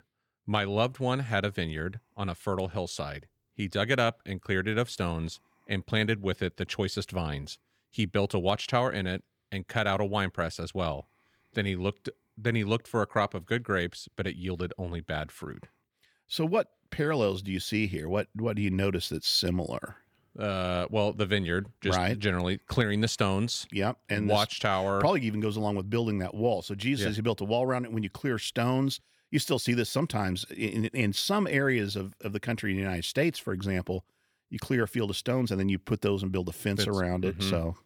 My loved one had a vineyard on a fertile hillside. He dug it up and cleared it of stones and planted with it the choicest vines. He built a watchtower in it and cut out a winepress as well. Then he looked then he looked for a crop of good grapes, but it yielded only bad fruit. So what parallels do you see here what what do you notice that's similar uh well the vineyard just right. generally clearing the stones yep and watchtower probably even goes along with building that wall so Jesus yeah. he built a wall around it when you clear stones you still see this sometimes in in some areas of, of the country in the United States for example you clear a field of stones and then you put those and build a fence, fence. around mm-hmm. it so